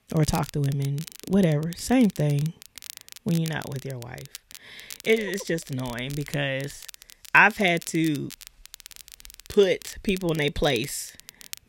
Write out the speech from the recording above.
or talk to women, whatever. Same thing. When you're not with your wife, it, it's just annoying because I've had to put people in their place,